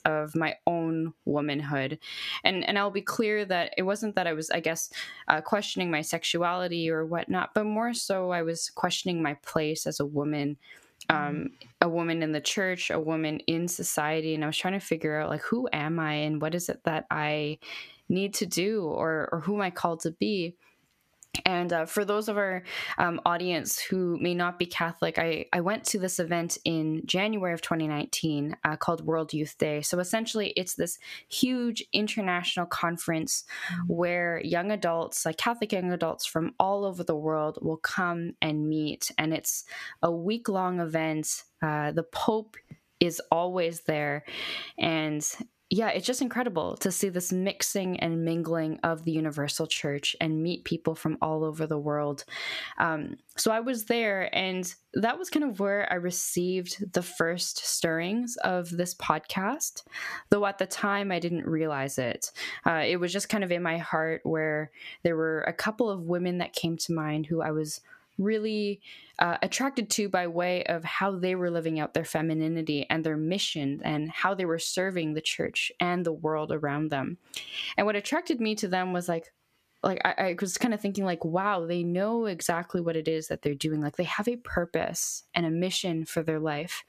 of my own womanhood, and and I'll be clear that it wasn't that I was, I guess. Uh, questioning my sexuality or whatnot but more so i was questioning my place as a woman um, mm-hmm. a woman in the church a woman in society and i was trying to figure out like who am i and what is it that i need to do or, or who am i called to be and uh, for those of our um, audience who may not be Catholic, I, I went to this event in January of 2019 uh, called World Youth Day. So essentially, it's this huge international conference where young adults, like Catholic young adults from all over the world, will come and meet. And it's a week long event. Uh, the Pope is always there. And yeah, it's just incredible to see this mixing and mingling of the Universal Church and meet people from all over the world. Um, so I was there, and that was kind of where I received the first stirrings of this podcast. Though at the time I didn't realize it, uh, it was just kind of in my heart where there were a couple of women that came to mind who I was really. Uh, attracted to by way of how they were living out their femininity and their mission and how they were serving the church and the world around them and what attracted me to them was like like I, I was kind of thinking like wow they know exactly what it is that they're doing like they have a purpose and a mission for their life